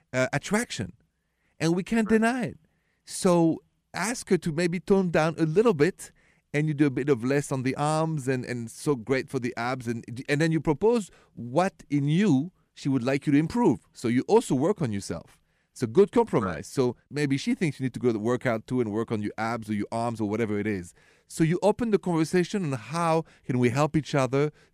attraction. And we can't right. deny it. So ask her to maybe tone down a little bit and you do a bit of less on the arms and, and so great for the abs. And, and then you propose what in you she would like you to improve. So you also work on yourself. It's a good compromise. Right. So maybe she thinks you need to go to the workout too and work on your abs or your arms or whatever it is. So you open the conversation on how can we help each other